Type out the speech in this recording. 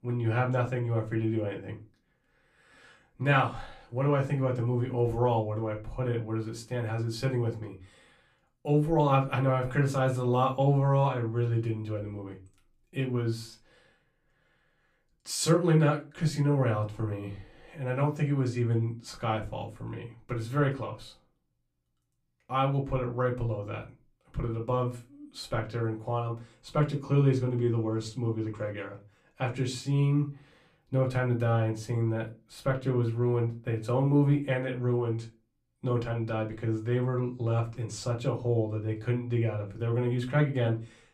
When you have nothing, you are free to do anything. Now, what do I think about the movie overall? Where do I put it? Where does it stand? How's it sitting with me? Overall, I've, I know I've criticized it a lot. Overall, I really didn't enjoy the movie. It was certainly not Casino Royale for me. And I don't think it was even Skyfall for me. But it's very close. I will put it right below that. I put it above Spectre and Quantum. Spectre clearly is going to be the worst movie of the Craig era. After seeing No Time to Die and seeing that Spectre was ruined its own movie, and it ruined No Time to Die because they were left in such a hole that they couldn't dig out of. If they were gonna use Craig again;